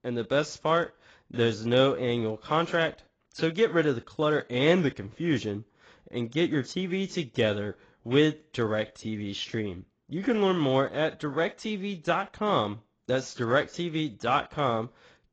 and the best part there's no annual contract so get rid of the clutter and the confusion and get your tv together with direct tv stream you can learn more at directtv.com that's directtv.com